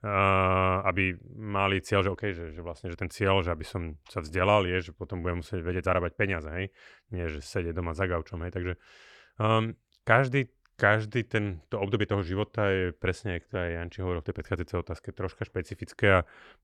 aby mali cieľ, že okej, okay, že, že vlastne že ten cieľ, že aby som sa vzdelal, je, že potom budem musieť vedieť zarábať peniaze, hej, nie, že sedieť doma za gaučom, hej, takže um, každý každý ten, to obdobie toho života je presne, jak to aj Janči hovoril v tej predchádzajúcej otázke, troška špecifické a